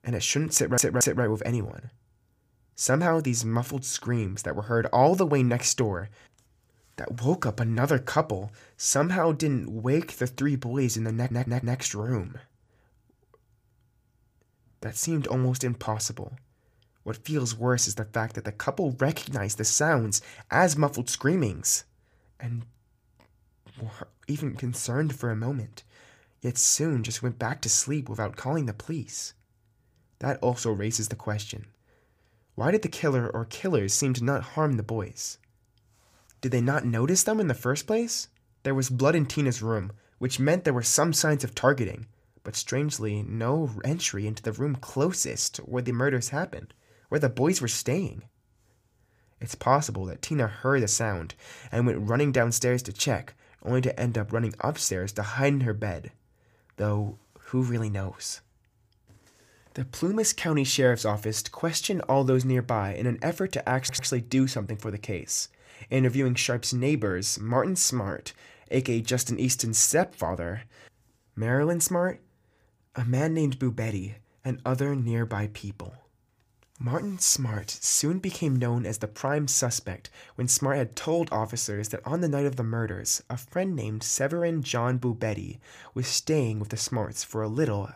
and it shouldn't sit right with anyone. Somehow, these muffled screams that were heard all the way next door, that woke up another couple, somehow didn't wake the three boys in the next room. That seemed almost impossible. What feels worse is the fact that the couple recognized the sounds as muffled screamings and were even concerned for a moment, yet soon just went back to sleep without calling the police. That also raises the question why did the killer or killers seem to not harm the boys? Did they not notice them in the first place? There was blood in Tina's room, which meant there were some signs of targeting. But strangely, no entry into the room closest where the murders happened, where the boys were staying. It's possible that Tina heard the sound and went running downstairs to check, only to end up running upstairs to hide in her bed, though who really knows? The Plumas County Sheriff's Office questioned all those nearby in an effort to actually do something for the case, interviewing Sharp's neighbors, Martin Smart, aka Justin Easton's stepfather, Marilyn Smart, a man named Bubetti and other nearby people, Martin Smart soon became known as the prime suspect. When Smart had told officers that on the night of the murders, a friend named Severin John Bubetti was staying with the Smarts for a little